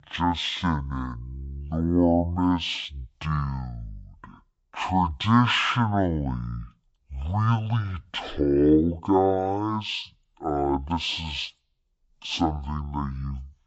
just an enormous dude. Traditionally, really tall guys, uh, this is something that you